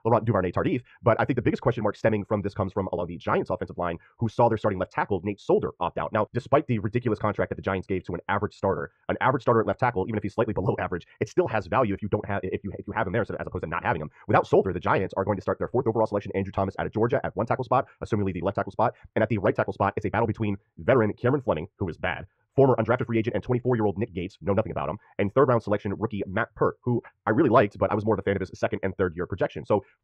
Laurent Duvarney Tardif. But I think the biggest question mark stemming from this comes from along the Giants offensive line, who saw their starting left tackle, Nate Solder, opt out. Now, despite the ridiculous contract that the Giants gave to an average starter, an average starter at left tackle, even if he's slightly below average, it still has value if you don't have if you if you have him there instead of as opposed to not having him. Without solder, the Giants are going to start their fourth overall selection, Andrew Thomas, out of Georgia, at one tackle spot, assumingly the left tackle spot, and at the right tackle spot, it's a battle between veteran Cameron Fleming, who is bad, former undrafted free agent, and 24-year-old Nick Gates. Know nothing about him and third round selection rookie Matt Pert who i really liked but i was more of a fan of his second and third year projection so